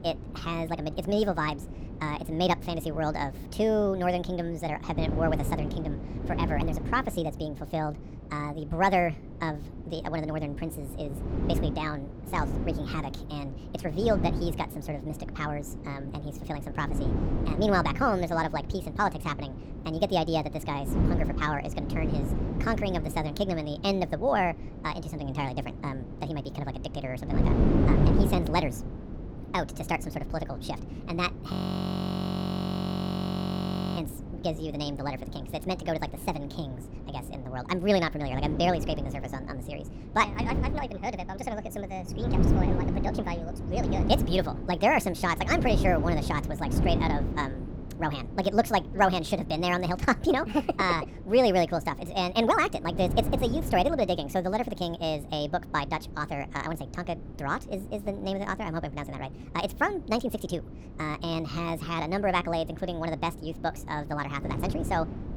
it has like a it's medieval vibes. Uh, it's a made up fantasy world of two northern kingdoms that are, have been at war with a southern kingdom forever. And there's a prophecy that's being fulfilled. Uh, the brother of the uh, one of the northern princes is basically down south wreaking havoc, and it's revealed that he's got some sort of mystic powers, um, and he's fulfilling some prophecy. And meanwhile, back home, there's a lot of like peace and politics happening. And you get the idea that this guy's hunger for power is going to turn his conquering of the southern kingdom and the end of the war uh, into something entirely different, um, that he might be kind of like a dictator or something like that. Um, and he sends letters. Out to start some sort of political shift and that hence gives you the name the letter for the king so it's meant to go to like the seven kings i guess in the world i'm really not familiar like i'm barely scraping the surface on on the series but yeah, I, I've, I've not even heard of it but i'm just having a look at some of the screen captures for it and like the production value looks really good it's beautiful like there are some shots like i'm pretty sure one of the shots was like straight out of um Rohan. Like it looks like Rohan should have been there on the hilltop, you know? uh, really, really cool stuff. It's and and well acted. Like there's it's it's a youth story. I did a little bit of digging. So The Letter for the King is a book by Dutch author, uh, I want to say Tonka Draot is is the name of the author. I'm hoping I'm pronouncing that right. Uh, it's from nineteen sixty-two, uh, and has had a number of accolades, including one of the best youth books of the latter half of that century. So